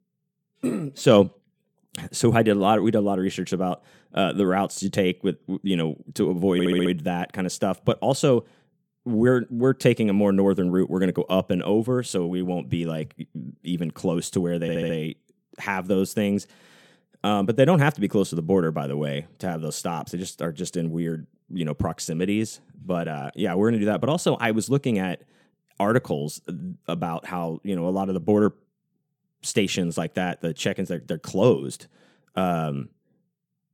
so so i did a lot of, we did a lot of research about uh the routes to take with you know to avoid that kind of stuff but also we're we're taking a more northern route we're going to go up and over so we won't be like even close to where they have those things um but they don't have to be close to the border by the way to have those stops they just are just in weird you know, proximities, but, uh, yeah, we're going to do that. But also I was looking at articles about how, you know, a lot of the border stations like that, the check-ins, they're, they're closed. Um,